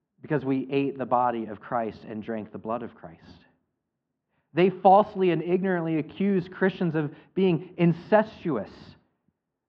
because we ate the body of Christ and drank the blood of Christ they falsely and ignorantly accuse christians of being incestuous